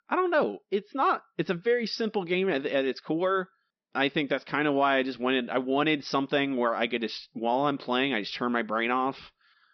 i don't know it's not it's a very simple game at, at its core i think that's kind of why i just wanted i wanted something where i could just while i'm playing i just turn my brain off